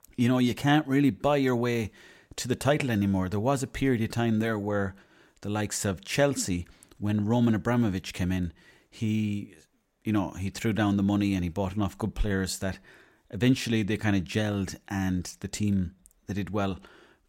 you know, you can't really buy your way to the title anymore. There was a period of time there where the likes of Chelsea when Roman Abramovich came in, he you know, he threw down the money and he bought enough good players that eventually they kind of gelled and the team they did well.